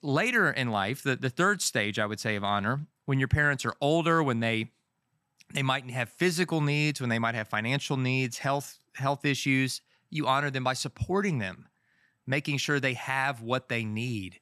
later in life the, the third stage i would say of honor when your parents are older when they they might have physical needs when they might have financial needs health health issues you honor them by supporting them making sure they have what they need